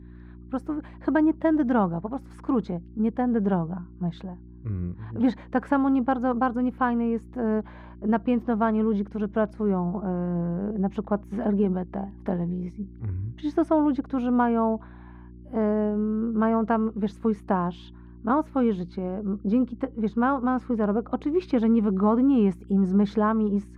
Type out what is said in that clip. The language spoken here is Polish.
Po prostu chyba nie tędy droga. Po prostu w skrócie, nie tędy droga, myślę. Mm. Wiesz, tak samo nie bardzo, bardzo niefajne jest y, napiętnowanie ludzi, którzy pracują y, na przykład z LGBT w telewizji. Mm. Przecież to są ludzie, którzy mają, y, mają tam, wiesz, swój staż. Ma on swoje życie, Dzięki te, wiesz, ma, ma swój zarobek. Oczywiście, że niewygodnie jest im z myślami i z,